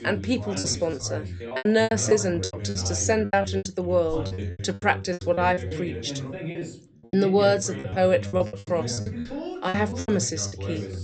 and people to sponsor, and nurses and doctors to send out into the world to practice what I've preached. In the words of the poet Robert Frost, I have promises to keep